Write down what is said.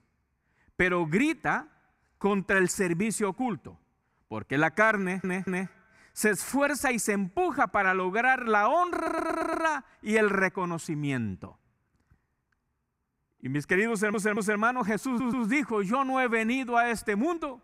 pero grita contra el servicio oculto. Porque la carne se esfuerza y se empuja para lograr la honra y el reconocimiento. Y mis queridos hermanos, Jesús dijo, yo no he venido a este mundo